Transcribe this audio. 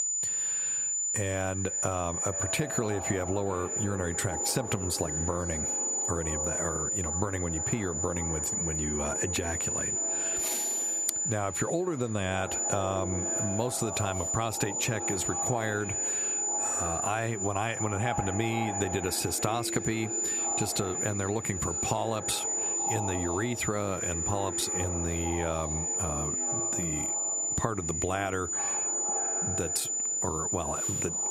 And uh, particularly if you have lower urinary tract symptoms like burning, or any of that, or you know burning when you pee or burning with when you uh, ejaculate. Now, if you're older than that, um, most of the time a prostate check is required. Uh, I when I when it happened to me, they did a cystoscopy, just to, and they're looking for polyps in the urethra and polyps in the um, uh, the part of the bladder that's. Or well, the,